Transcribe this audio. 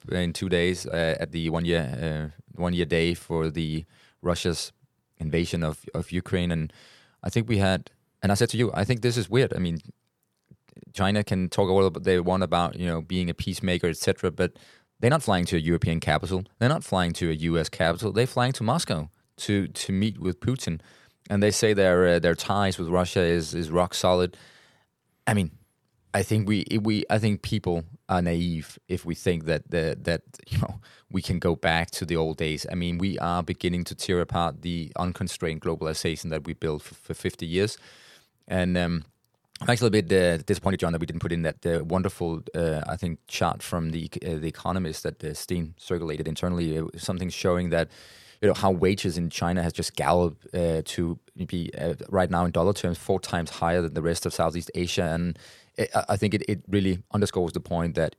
in two days uh, at the one year uh, one year day for the Russia's invasion of of Ukraine. And I think we had. And I said to you, I think this is weird. I mean. China can talk all about, they want about you know being a peacemaker, etc., but they're not flying to a European capital. They're not flying to a U.S. capital. They're flying to Moscow to, to meet with Putin, and they say their uh, their ties with Russia is, is rock solid. I mean, I think we we I think people are naive if we think that the, that you know we can go back to the old days. I mean, we are beginning to tear apart the unconstrained globalization that we built for, for fifty years, and. Um, i'm actually a bit uh, disappointed john that we didn't put in that uh, wonderful uh, i think chart from the uh, the economist that uh, steen circulated internally uh, something showing that you know how wages in china has just galloped uh, to be uh, right now in dollar terms four times higher than the rest of southeast asia and I think it really underscores the point that